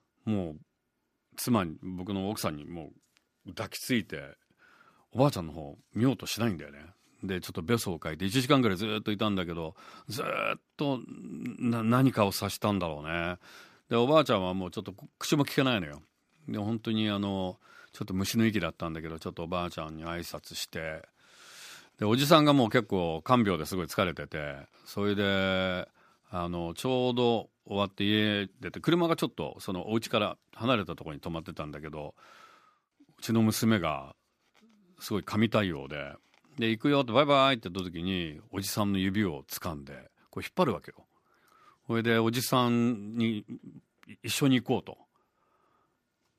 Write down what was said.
もう妻に僕の奥さんにもう抱きついいておばあちゃんんの方見よようとしないんだよねでちょっとベソをかいて1時間ぐらいずっといたんだけどずっとな何かをさしたんだろうねでおばあちゃんはもうちょっと口もきけないのよで本当にあのちょっと虫の息だったんだけどちょっとおばあちゃんに挨拶してでおじさんがもう結構看病ですごい疲れててそれであのちょうど終わって家出て車がちょっとそのお家から離れたところに止まってたんだけど。うちの娘が、すごい神対応で、で行くよってバイバイって言った時に、おじさんの指を掴んで、こう引っ張るわけよ。ほれで、おじさんに、一緒に行こうと